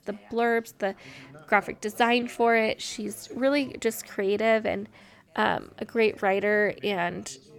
the blurbs, the graphic design for it. She's really just creative and, um, a great writer and,